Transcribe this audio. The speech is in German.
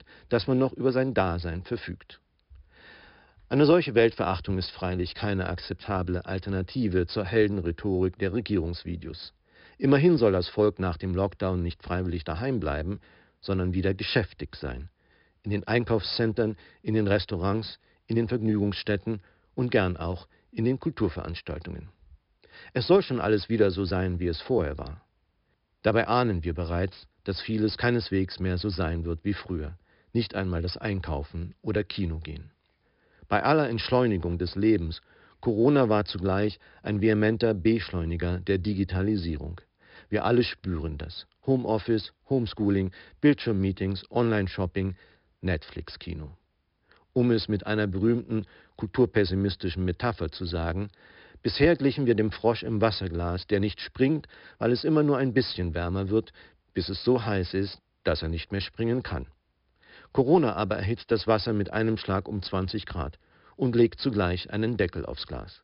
dass man noch über sein Dasein verfügt. Eine solche Weltverachtung ist freilich keine akzeptable Alternative zur Heldenrhetorik der Regierungsvideos. Immerhin soll das Volk nach dem Lockdown nicht freiwillig daheim bleiben. Sondern wieder geschäftig sein. In den Einkaufszentren, in den Restaurants, in den Vergnügungsstätten und gern auch in den Kulturveranstaltungen. Es soll schon alles wieder so sein, wie es vorher war. Dabei ahnen wir bereits, dass vieles keineswegs mehr so sein wird wie früher. Nicht einmal das Einkaufen oder Kino gehen. Bei aller Entschleunigung des Lebens, Corona war zugleich ein vehementer Beschleuniger der Digitalisierung. Wir alle spüren das. Homeoffice, Homeschooling, Bildschirmmeetings, Online-Shopping, Netflix-Kino. Um es mit einer berühmten kulturpessimistischen Metapher zu sagen, bisher glichen wir dem Frosch im Wasserglas, der nicht springt, weil es immer nur ein bisschen wärmer wird, bis es so heiß ist, dass er nicht mehr springen kann. Corona aber erhitzt das Wasser mit einem Schlag um 20 Grad und legt zugleich einen Deckel aufs Glas.